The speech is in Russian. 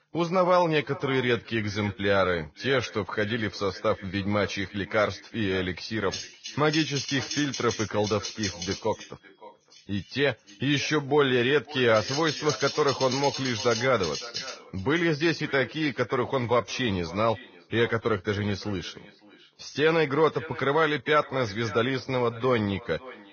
узнавал некоторые редкие экземпляры, те, что входили в состав ведьмачьих лекарств и эликсиров, магических фильтров и колдовских декоктов. И те, еще более редкие, о свойствах которых он мог лишь догадываться. Были здесь и такие, которых он вообще не знал и о которых даже не слышал. Стены грота покрывали пятна звездолистного донника.